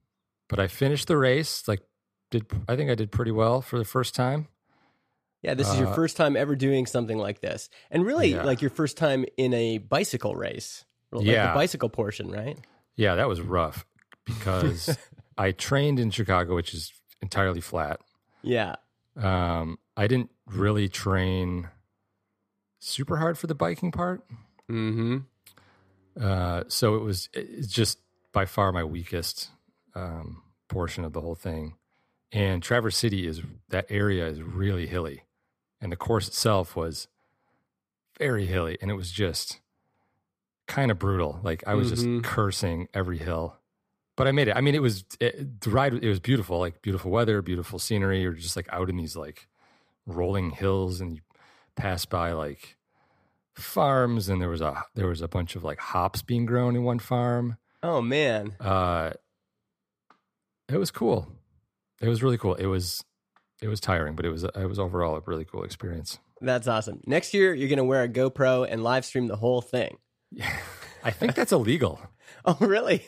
but I finished the race. Like, did I think I did pretty well for the first time? Yeah, this uh, is your first time ever doing something like this, and really, yeah. like your first time in a bicycle race. Like yeah, the bicycle portion, right? Yeah, that was rough because I trained in Chicago, which is entirely flat. Yeah. Um. I didn't really train super hard for the biking part. Mm-hmm. Uh, so it was, it was just by far my weakest um, portion of the whole thing. And Traverse City is that area is really hilly. And the course itself was very hilly. And it was just kind of brutal. Like I was mm-hmm. just cursing every hill, but I made it. I mean, it was it, the ride, it was beautiful, like beautiful weather, beautiful scenery. You're just like out in these like, rolling hills and you pass by like farms and there was a there was a bunch of like hops being grown in one farm oh man uh it was cool it was really cool it was it was tiring but it was it was overall a really cool experience that's awesome next year you're gonna wear a gopro and live stream the whole thing yeah i think that's illegal oh really